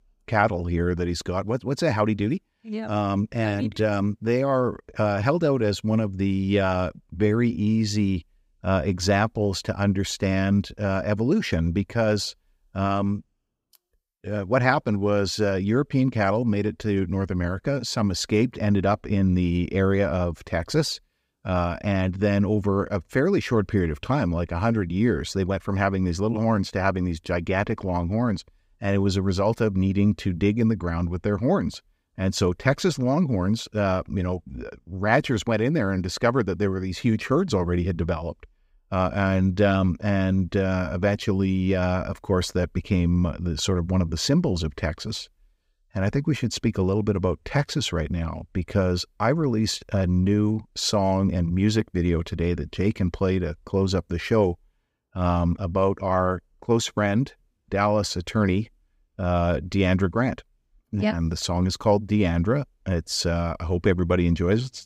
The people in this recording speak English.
cattle here that he's got. What, what's a howdy duty? Yeah. Um, and Doody. Um, they are uh, held out as one of the uh, very easy uh, examples to understand uh, evolution because. Um, uh, what happened was uh, European cattle made it to North America. Some escaped, ended up in the area of Texas, uh, and then over a fairly short period of time, like a hundred years, they went from having these little horns to having these gigantic long horns. And it was a result of needing to dig in the ground with their horns. And so Texas Longhorns, uh, you know, ranchers went in there and discovered that there were these huge herds already had developed. Uh, and um, and uh, eventually uh, of course that became the sort of one of the symbols of Texas And I think we should speak a little bit about Texas right now because I released a new song and music video today that Jake can play to close up the show um, about our close friend Dallas attorney uh, Deandra Grant yep. and the song is called Deandra it's uh i hope everybody enjoys it